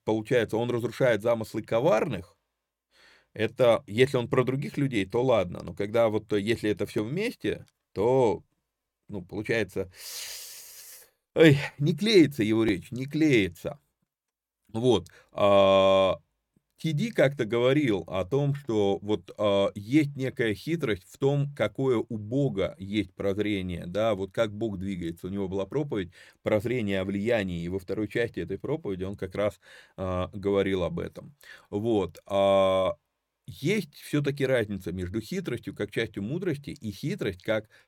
получается, он разрушает замыслы коварных. Это, если он про других людей, то ладно. Но когда вот то, если это все вместе, то ну получается, Ой, не клеится его речь, не клеится. Вот. А ди как-то говорил о том, что вот, э, есть некая хитрость в том, какое у бога есть прозрение да, вот как бог двигается, у него была проповедь прозрение о влиянии и во второй части этой проповеди он как раз э, говорил об этом. Вот, э, есть все-таки разница между хитростью как частью мудрости и хитрость как